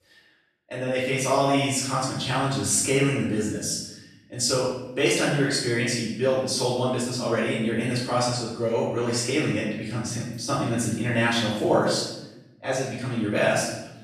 and then they face all these consummate challenges of scaling the business. And so, based on your experience, you built and sold one business already, and you're in this process with Grow, really scaling it to become something that's an international force, as is becoming your best.